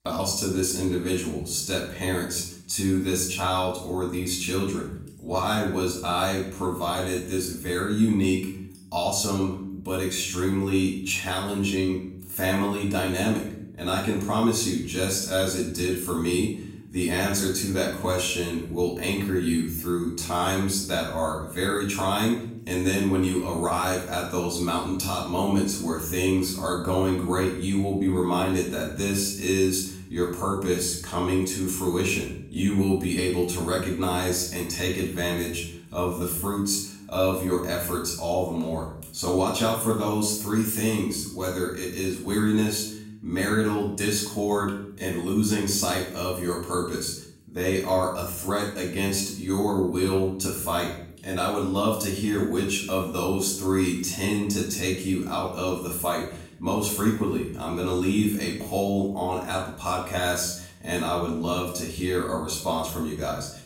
to this individual, step parents to this child or these children. Why was I provided this very unique, awesome, but extremely challenging family dynamic? And I can promise you, just as it did for me, the answer to that question will anchor you through times that are very trying. And then when you arrive at those mountaintop moments where things are going great, you will be reminded that this is your purpose coming to fruition. You will be able to recognize and take advantage of the fruits of your efforts all the more. So watch out for those three things, whether it is weariness, Marital discord and losing sight of your purpose. They are a threat against your will to fight. And I would love to hear which of those three tend to take you out of the fight. Most frequently, I'm going to leave a poll on Apple Podcasts and I would love to hear a response from you guys.